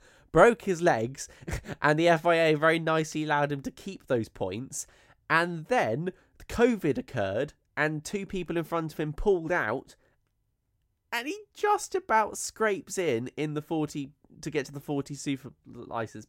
Broke his legs, and the FIA very nicely allowed him to keep those points. And then COVID occurred, and two people in front of him pulled out, and he just about scrapes in in the forty to get to the forty super license